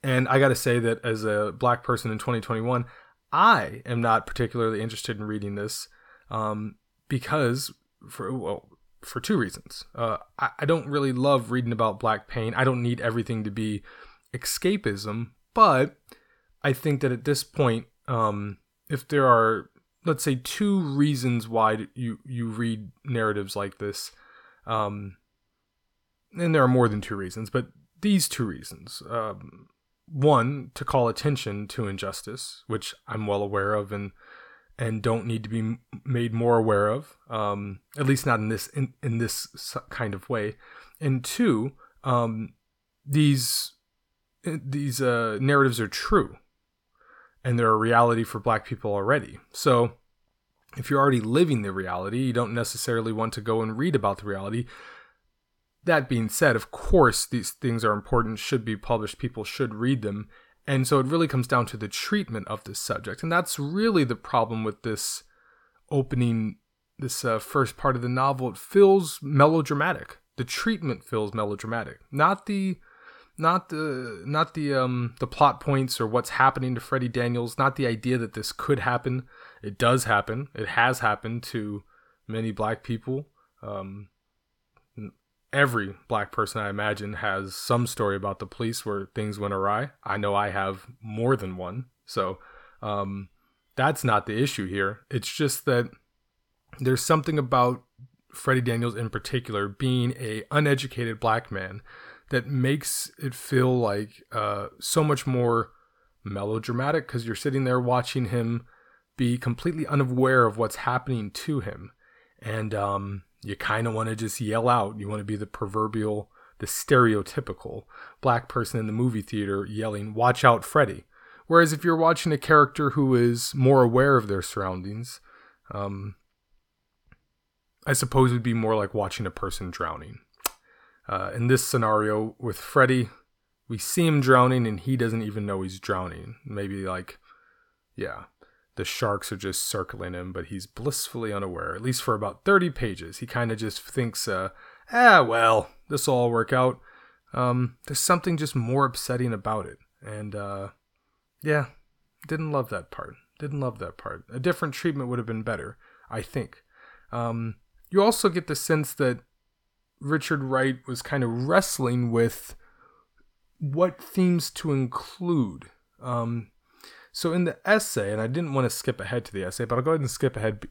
And I got to say that as a black person in twenty twenty one, I am not particularly interested in reading this um, because, for, well, for two reasons. Uh, I, I don't really love reading about black pain. I don't need everything to be escapism. But I think that at this point, um, if there are Let's say two reasons why you you read narratives like this, um, and there are more than two reasons, but these two reasons: um, one, to call attention to injustice, which I'm well aware of and and don't need to be made more aware of, um, at least not in this in, in this kind of way, and two, um, these these uh, narratives are true. And they're a reality for black people already. So, if you're already living the reality, you don't necessarily want to go and read about the reality. That being said, of course, these things are important, should be published, people should read them. And so, it really comes down to the treatment of this subject. And that's really the problem with this opening, this uh, first part of the novel. It feels melodramatic. The treatment feels melodramatic, not the not the not the um, the plot points or what's happening to Freddie Daniels. Not the idea that this could happen. It does happen. It has happened to many black people. Um, every black person I imagine has some story about the police where things went awry. I know I have more than one. So um, that's not the issue here. It's just that there's something about Freddie Daniels in particular being a uneducated black man. That makes it feel like uh, so much more melodramatic because you're sitting there watching him be completely unaware of what's happening to him. And um, you kind of want to just yell out. You want to be the proverbial, the stereotypical black person in the movie theater yelling, Watch out, Freddy. Whereas if you're watching a character who is more aware of their surroundings, um, I suppose it would be more like watching a person drowning. Uh, in this scenario with Freddy, we see him drowning and he doesn't even know he's drowning. Maybe, like, yeah, the sharks are just circling him, but he's blissfully unaware. At least for about 30 pages, he kind of just thinks, uh, ah, well, this will all work out. Um, there's something just more upsetting about it. And, uh, yeah, didn't love that part. Didn't love that part. A different treatment would have been better, I think. Um, you also get the sense that. Richard Wright was kind of wrestling with what themes to include. Um, so, in the essay, and I didn't want to skip ahead to the essay, but I'll go ahead and skip ahead